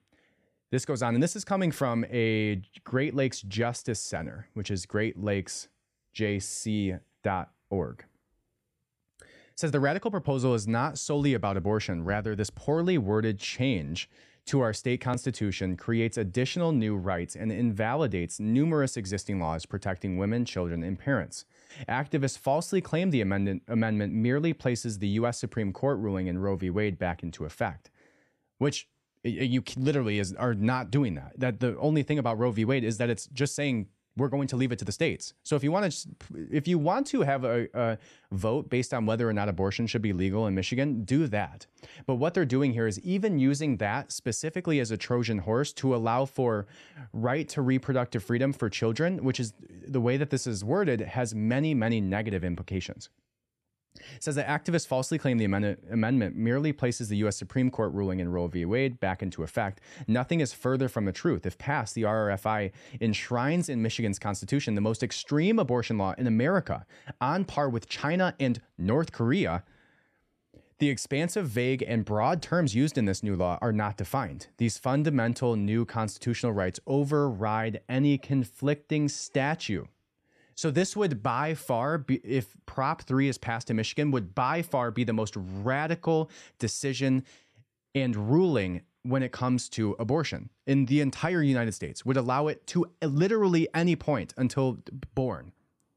This goes on, and this is coming from a Great Lakes Justice Center, which is GreatLakesJC.org. It says the radical proposal is not solely about abortion. Rather, this poorly worded change to our state constitution creates additional new rights and invalidates numerous existing laws protecting women, children, and parents. Activists falsely claim the amendment, amendment merely places the U.S. Supreme Court ruling in Roe v. Wade back into effect, which you literally is, are not doing that. That the only thing about Roe v. Wade is that it's just saying we're going to leave it to the states. So if you want to just, if you want to have a, a vote based on whether or not abortion should be legal in Michigan, do that. But what they're doing here is even using that specifically as a trojan horse to allow for right to reproductive freedom for children, which is the way that this is worded has many many negative implications. It says that activists falsely claim the amendment, amendment merely places the U.S. Supreme Court ruling in Roe v. Wade back into effect. Nothing is further from the truth. If passed, the RRFI enshrines in Michigan's Constitution the most extreme abortion law in America, on par with China and North Korea. The expansive, vague, and broad terms used in this new law are not defined. These fundamental new constitutional rights override any conflicting statute. So this would by far be, if prop 3 is passed in Michigan would by far be the most radical decision and ruling when it comes to abortion in the entire United States would allow it to literally any point until born.